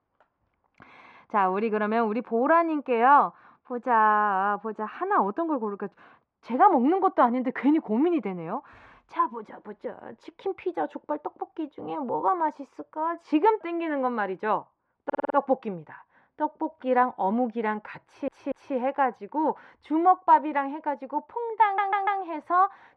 자, 우리 그러면 우리 보라님께요. 보자, 보자. 하나 어떤 걸 고를까? 제가 먹는 것도 아닌데 괜히 고민이 되네요. 자, 보자, 보자. 치킨, 피자, 족발, 떡볶이 중에 뭐가 맛있을까? 지금 땡기는 건 말이죠. 떡볶이입니다. 떡볶이랑 어묵이랑 같이 해가지고 주먹밥이랑 해가지고 퐁당 해서